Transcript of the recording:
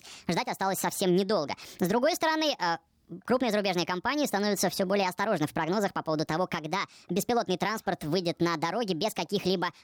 ждать осталось совсем недолго. С другой стороны, Крупные зарубежные компании становятся все более осторожны в прогнозах по поводу того, когда беспилотный транспорт выйдет на дороги без каких-либо